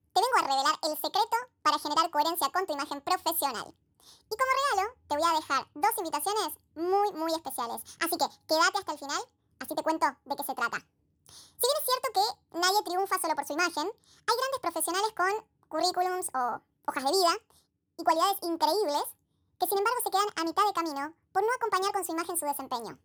te vengo a revelar el secreto para generar coherencia con tu imagen profesional. Y como regalo, te voy a dejar dos invitaciones muy, muy especiales. Así que quédate hasta el final, así te cuento de qué se trata. Si bien es cierto que nadie triunfa solo por su imagen, hay grandes profesionales con currículums o hojas de vida y cualidades increíbles que sin embargo se quedan a mitad de camino por no acompañar con su imagen su desempeño.